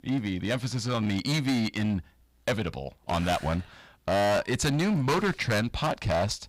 EV, the emphasis on the EV in- inevitable on that one. Uh, it's a new Motor Trend podcast